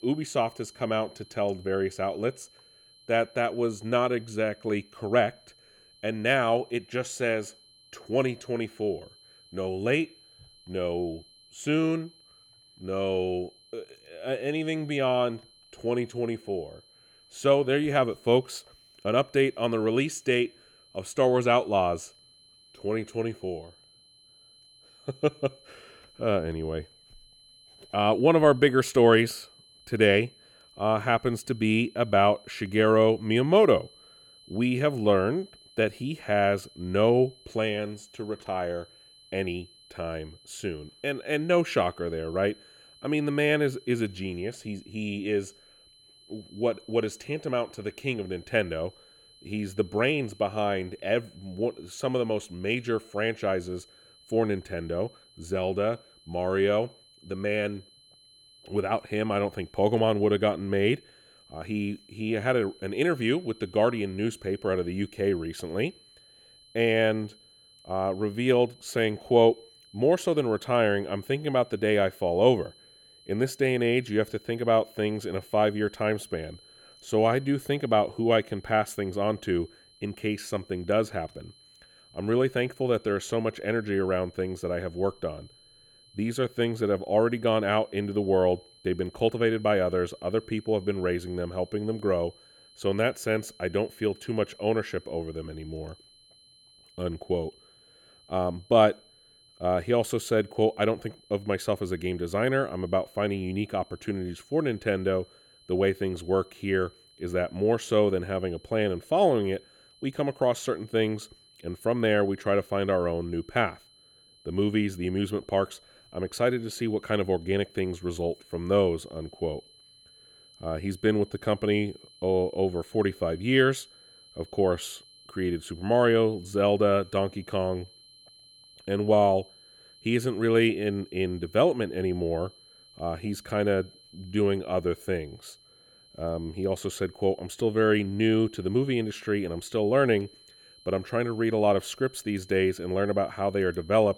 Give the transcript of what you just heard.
ubisoft has come out to tell various outlets that that was not exactly correct. and now it just says 2024. no late. no soon. no uh, anything beyond. 2024. So there you have it, folks. An update on the release date of Star Wars Outlaws 2024. uh, anyway. Uh, one of our bigger stories today uh, happens to be about Shigeru Miyamoto. We have learned that he has no plans to retire anytime soon. And and no shocker there, right? I mean, the man is, is a genius. He he is what what is tantamount to the king of Nintendo. He's the brains behind ev- some of the most major franchises for Nintendo: Zelda, Mario. The man, without him, I don't think Pokemon would have gotten made. Uh, he he had a, an interview with the Guardian newspaper out of the UK recently, and uh, revealed saying, "Quote more so than retiring, I'm thinking about the day I fall over." in this day and age you have to think about things in a five year time span so i do think about who i can pass things on to in case something does happen i'm really thankful that there is so much energy around things that i have worked on these are things that have already gone out into the world they've been cultivated by others other people have been raising them helping them grow so in that sense i don't feel too much ownership over them anymore unquote um, but uh, he also said quote i don't think of myself as a game designer i'm about finding unique opportunities for nintendo the way things work here is that more so than having a plan and following it we come across certain things and from there we try to find our own new path the movies the amusement parks i'm excited to see what kind of organic things result from those unquote. Uh, he's been with the company o- over 45 years of course created super mario zelda donkey kong and while he isn't really in, in development anymore uh, he's kind of doing other things um, he also said quote i'm still very new to the movie industry and i'm still learning but i'm trying to read a lot of scripts these days and learn about how they are